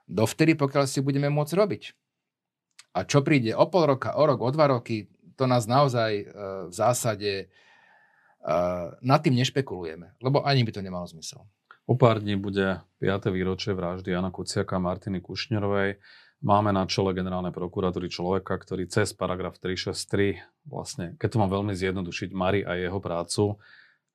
dovtedy, pokiaľ si budeme môcť robiť. A čo príde o pol roka, o rok, o dva roky, to nás naozaj v zásade nad tým nešpekulujeme, lebo ani by to nemalo zmysel. O pár dní bude 5. výročie vraždy Jana Kuciaka a Martiny Kušnerovej. Máme na čele generálne prokuratúry človeka, ktorý cez paragraf 363 vlastne, keď to mám veľmi zjednodušiť, Mari a jeho prácu.